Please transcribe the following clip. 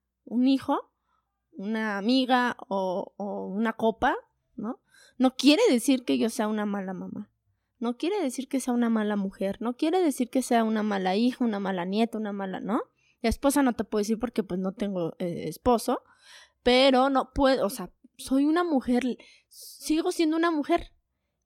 un hijo, una amiga, o, o una copa, ¿no? No quiere decir que yo sea una mala mamá, no quiere decir que sea una mala mujer, no quiere decir que sea una mala hija, una mala nieta, una mala, ¿no? La esposa no te puedo decir porque pues no tengo eh, esposo pero no puedo, o sea, soy una mujer, sigo siendo una mujer,